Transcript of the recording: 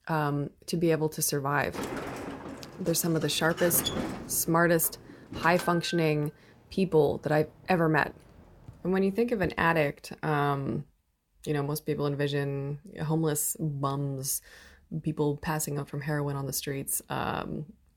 um, to be able to survive. They're some of the sharpest, smartest, high functioning people that I've ever met. And when you think of an addict, um, you know, most people envision homeless bums, people passing up from heroin on the streets. Um,